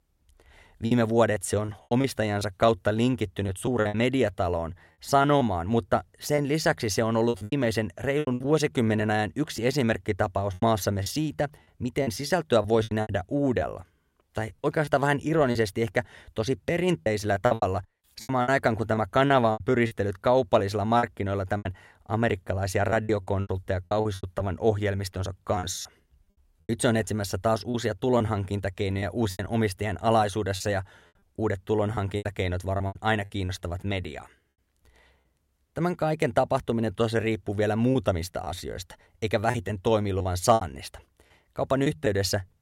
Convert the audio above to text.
Viime vuodet se on omistajansa kautta linkittynyt suureen mediataloon, sanomaan, mutta sen lisäksi se on ollut viimeisen reilun vuosikymmenen ajan yksi esimerkkitapaus maassamme siitä, miten sisältöä voisi nähdä uudella. Tai oikeastaan vähän ironisesti ehkä tosi perinteisellä tavalla. Samaan aikaan kun tämä kanava on pyristellyt kaupallisilla markkinoilla tämän amerikkalaisia radiokonsultteja kauhistuttavan ohjelmistonsa kanssa. Nyt se on etsimässä taas uusia tulonhankintakeinoja uusien omistajien alaisuudessa ja uudet tulonhankintakeinot varmaan aina kiinnostavat mediaa. Tämän kaiken tapahtuminen tosiaan riippuu vielä muutamista asioista eikä vähiten toimiluvan saannista. Kaupan yhteydessä